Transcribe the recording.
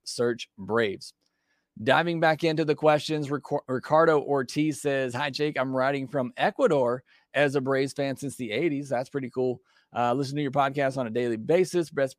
Search Braves. Diving back into the questions, Ric- Ricardo Ortiz says, "Hi, Jake. I'm writing from Ecuador as a Braves fan since the '80s. That's pretty cool." Uh, listen to your podcast on a daily basis. Best,